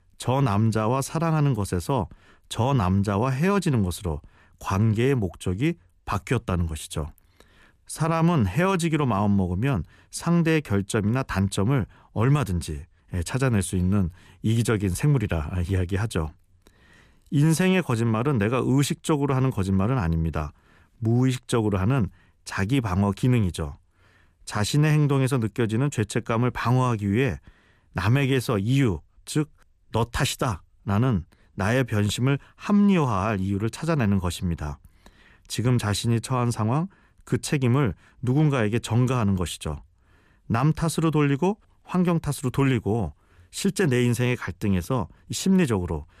저 남자와 사랑하는 것에서 저 남자와 헤어지는 것으로 관계의 목적이 바뀌었다는 것이죠. 사람은 헤어지기로 마음 먹으면 상대의 결점이나 단점을 얼마든지 찾아낼 수 있는 이기적인 생물이라 이야기하죠. 인생의 거짓말은 내가 의식적으로 하는 거짓말은 아닙니다. 무의식적으로 하는 자기 방어 기능이죠. 자신의 행동에서 느껴지는 죄책감을 방어하기 위해 남에게서 이유, 즉, 너 탓이다라는 나의 변심을 합리화할 이유를 찾아내는 것입니다. 지금 자신이 처한 상황, 그 책임을 누군가에게 전가하는 것이죠. 남 탓으로 돌리고 환경 탓으로 돌리고 실제 내 인생의 갈등에서 심리적으로